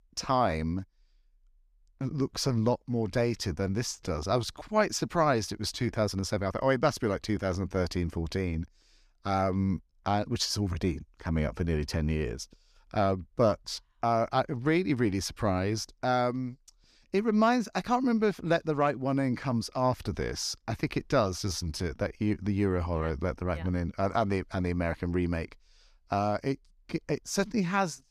time. It looks a lot more dated than this does. I was quite surprised. It was 2007. I thought, oh, it must be like 2013, 14, um, uh, which is already coming up for nearly 10 years. Uh, but uh, I really, really surprised. Um, it reminds. I can't remember if Let the Right One In comes after this. I think it does, doesn't it? That you, the Euro horror Let the Right yeah. One In uh, and the and the American remake. Uh, it it certainly has